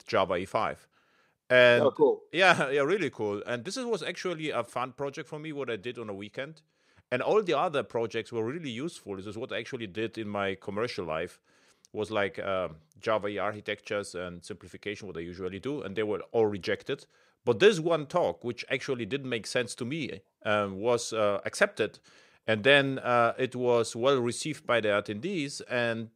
java e5 and oh, cool. yeah yeah really cool and this was actually a fun project for me what i did on a weekend and all the other projects were really useful this is what i actually did in my commercial life it was like uh, java architectures and simplification what i usually do and they were all rejected but this one talk which actually didn't make sense to me uh, was uh, accepted and then uh, it was well received by the attendees and